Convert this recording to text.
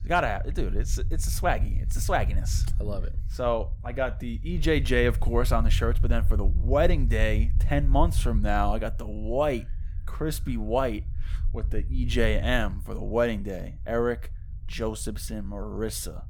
you gotta dude. It's it's a swaggy, it's a swagginess. I love it. So, I got the EJJ, of course, on the shirts, but then for the wedding day, 10 months from now, I got the white, crispy white with the EJM for the wedding day. Eric Josephson Marissa.